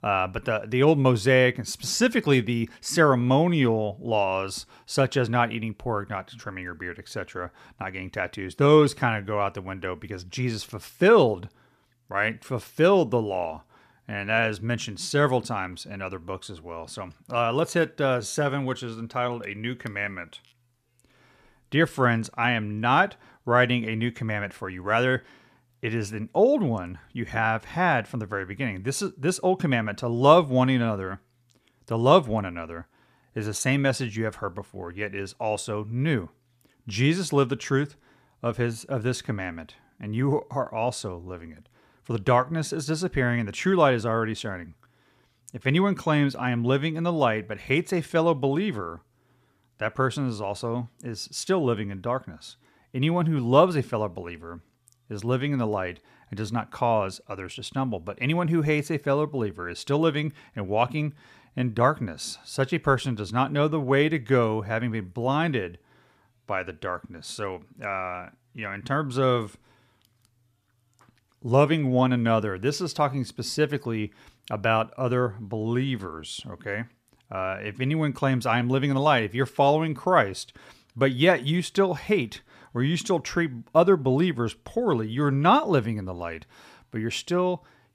but the the old mosaic and specifically the ceremonial laws such as not eating pork not trimming your beard etc not getting tattoos those kind of go out the window because Jesus fulfilled right fulfilled the law and that is mentioned several times in other books as well so uh, let's hit uh, seven which is entitled a new commandment. Dear friends, I am not writing a new commandment for you. Rather, it is an old one you have had from the very beginning. This is this old commandment to love one another. To love one another is the same message you have heard before, yet is also new. Jesus lived the truth of his of this commandment, and you are also living it. For the darkness is disappearing and the true light is already shining. If anyone claims I am living in the light but hates a fellow believer, that person is also is still living in darkness. Anyone who loves a fellow believer is living in the light and does not cause others to stumble. But anyone who hates a fellow believer is still living and walking in darkness. Such a person does not know the way to go, having been blinded by the darkness. So uh, you know, in terms of loving one another, this is talking specifically about other believers. Okay. Uh, if anyone claims I am living in the light, if you're following Christ, but yet you still hate or you still treat other believers poorly, you're not living in the light, but you're still